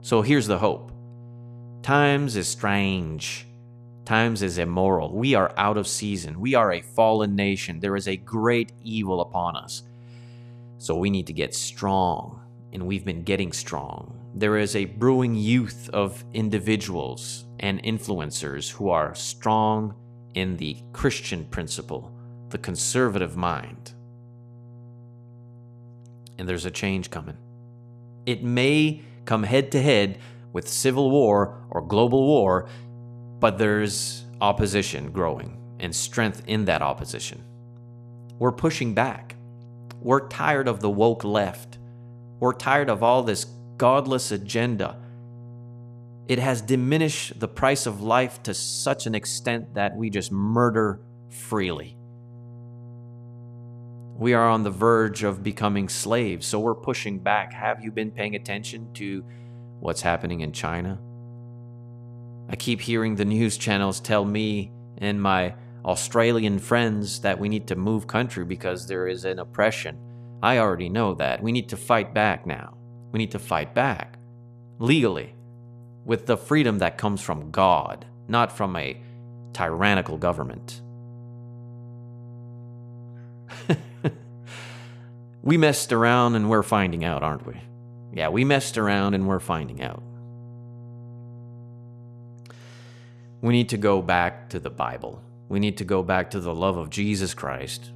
So here's the hope. Times is strange. Times is immoral. We are out of season. We are a fallen nation. There is a great evil upon us. So we need to get strong. And we've been getting strong. There is a brewing youth of individuals and influencers who are strong in the Christian principle, the conservative mind. And there's a change coming. It may. Come head to head with civil war or global war, but there's opposition growing and strength in that opposition. We're pushing back. We're tired of the woke left. We're tired of all this godless agenda. It has diminished the price of life to such an extent that we just murder freely. We are on the verge of becoming slaves, so we're pushing back. Have you been paying attention to what's happening in China? I keep hearing the news channels tell me and my Australian friends that we need to move country because there is an oppression. I already know that. We need to fight back now. We need to fight back legally with the freedom that comes from God, not from a tyrannical government. we messed around and we're finding out, aren't we? Yeah, we messed around and we're finding out. We need to go back to the Bible. We need to go back to the love of Jesus Christ.